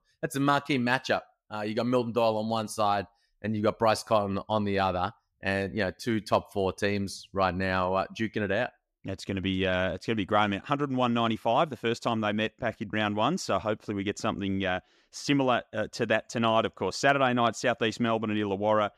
a marquee matchup. Uh, you got Milton Doyle on one side, and you've got Bryce Cotton on the other, and you know, two top four teams right now uh, duking it out. It's going to be uh, it's going to be great. I one hundred and one ninety five the first time they met back in round one. So hopefully we get something uh, similar uh, to that tonight. Of course, Saturday night, South East Melbourne and Illawarra, uh,